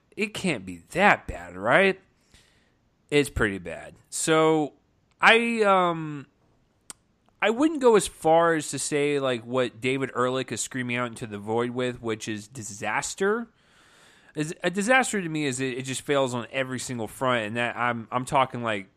it can't be that bad right it's pretty bad so i um I wouldn't go as far as to say like what David Ehrlich is screaming out into the void with, which is disaster. A disaster to me is it just fails on every single front, and that I'm I'm talking like